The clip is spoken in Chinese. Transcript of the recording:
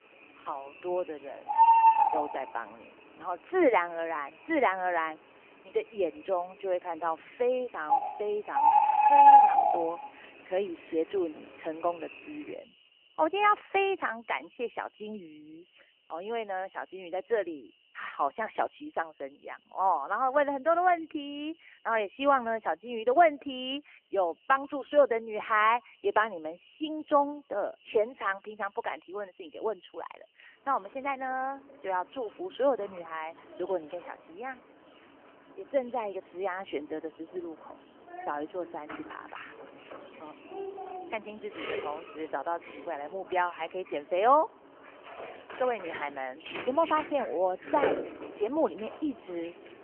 好多的人都在帮你，然后自然而然，自然而然，你的眼中就会看到非常非常非常多可以协助你成功的资源。我今天要非常感谢小金鱼。哦，因为呢，小金鱼在这里，它好像小齐上身一样哦。然后问了很多的问题，然后也希望呢，小金鱼的问题有帮助所有的女孩，也把你们心中的潜藏、平常不敢提问的事情给问出来了。那我们现在呢，就要祝福所有的女孩，如果你跟小齐一样，也正在一个职业选择的十字路口，找一座山去爬吧。好 、哦，看清自己的同时，找到自己未来目标，还可以减肥哦。各位女孩们，有没有发现我在节目里面一直